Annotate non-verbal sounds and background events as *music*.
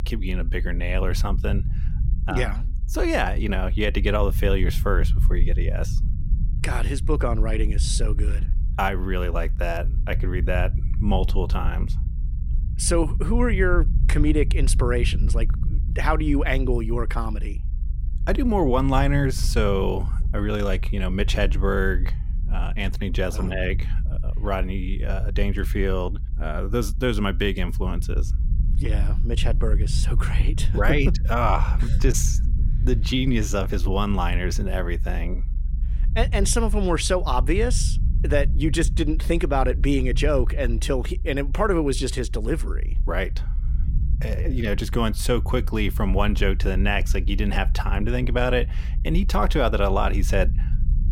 keep getting a bigger nail or something, yeah. Um, so yeah, you know, you had to get all the failures first before you get a yes. God, his book on writing is so good. I really like that. I could read that multiple times. So, who are your comedic inspirations? Like, how do you angle your comedy? I do more one-liners, so I really like you know Mitch Hedberg, uh, Anthony Jeselnik, wow. uh, Rodney uh, Dangerfield. Uh, those those are my big influences. Yeah, Mitch Hedberg is so great, *laughs* right? Ah, oh, just the genius of his one-liners and everything, and, and some of them were so obvious that you just didn't think about it being a joke until he. And part of it was just his delivery, right? Uh, you know, just going so quickly from one joke to the next, like you didn't have time to think about it. And he talked about that a lot. He said.